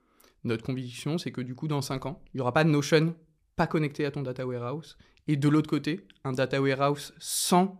Notre conviction, c'est que du coup, dans cinq ans, il n'y aura pas de Notion pas connecté à ton data warehouse. Et de l'autre côté, un data warehouse sans